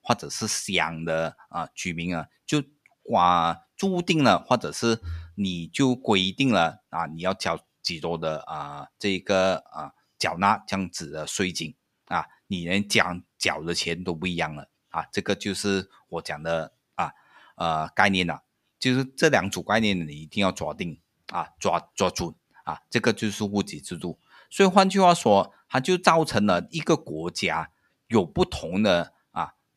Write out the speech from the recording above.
或者是乡的啊，居民啊，就寡注定了，或者是你就规定了啊，你要交几多的啊，这个啊，缴纳这样子的税金啊，你能讲缴的钱都不一样了啊，这个就是我讲的啊，呃，概念了，就是这两组概念你一定要抓定啊，抓抓住啊，这个就是户籍制度。所以，换句话说。它就造成了一个国家有不同的啊